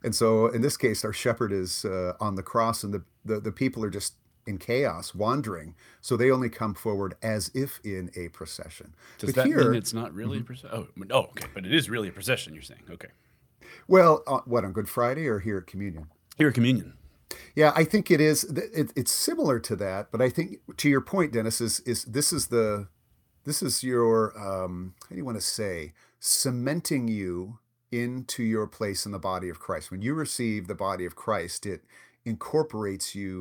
and so in this case, our shepherd is uh, on the cross, and the, the, the people are just. In chaos, wandering, so they only come forward as if in a procession. Does but that here, mean it's not really mm-hmm. a procession? Oh, oh, okay. But it is really a procession. You're saying, okay. Well, uh, what on Good Friday or here at communion? Here at communion. Yeah, I think it is. It, it's similar to that, but I think to your point, Dennis is is this is the this is your um, how do you want to say cementing you into your place in the body of Christ when you receive the body of Christ it. Incorporates you